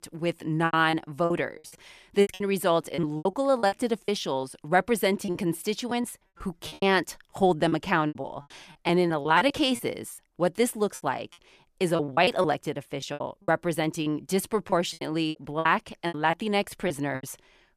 with non voters. This can result in local elected officials representing constituents who can't hold them accountable. And in a lot of cases, what this looks like is a white elected official representing disproportionately black and Latinx prisoners